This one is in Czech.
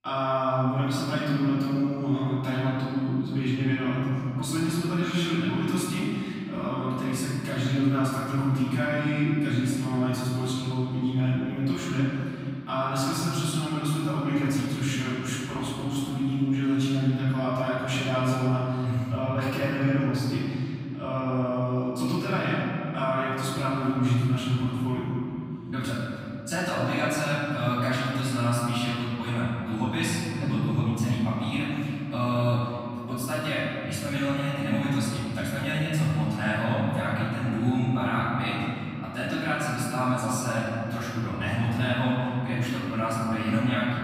A budeme se tady tomuhle tomu tématu zběžně věnovat. Posledně jsme tady řešili nemovitosti, které se každý z nás tak trochu týkají, každý s ním máme něco společného, vidíme, vidíme to všude. A dneska se přesuneme do světa obligací, což už pro spoustu lidí může začínat být taková ta jako šedá zóna lehké nevědomosti. Co to teda je a jak to správně využít v našem portfoliu? Dobře. Co je to obligace? Každý to zná spíše pod pojmem dluhopis nebo dluhový cený papír. V podstatě, když jsme minule měli ty nemovitosti, tak jsme měli něco hmotného, nějaký ten dům, barák, byt, a tentokrát se dostáváme zase trošku do nehmotného, kde už to pro nás bude jenom nějaký